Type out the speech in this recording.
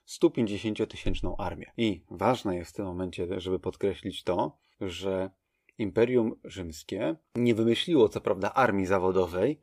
150 tysięczną armię. I ważne jest w tym momencie, żeby podkreślić to, że Imperium Rzymskie nie wymyśliło co prawda armii zawodowej,